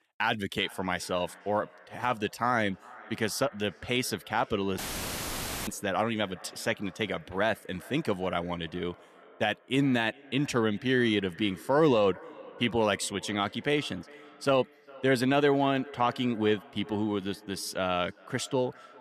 advocate for myself or to have the time because the pace of capitalism intense that I don't even have a second to take a breath and think of what I want to do. That in that interim period of being furloughed, people are like switching occupations. So there's another one talking with people who were this this uh, crystal